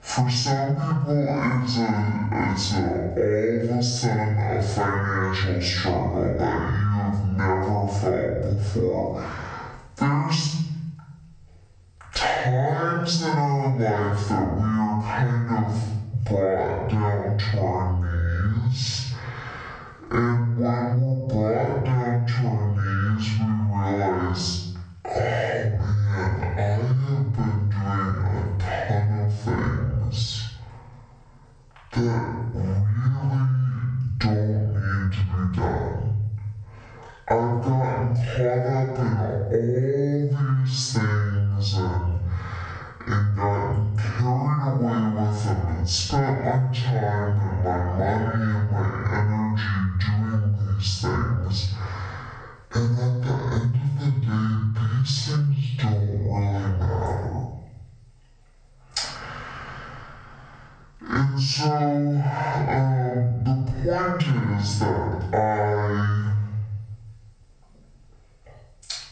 for some people it's a it's a, all of a sudden a financial struggle that you have never felt before there's times in our life that we are kind of brought down to our knees and when we're brought down to our knees we realize oh man I have been doing a ton of things. That really don't need to be done. I've gotten caught up in all these things and and gotten carried away with them and spent my time and my money and my energy doing these things. And at the end of the day, these things don't really matter. And so um, the point is that i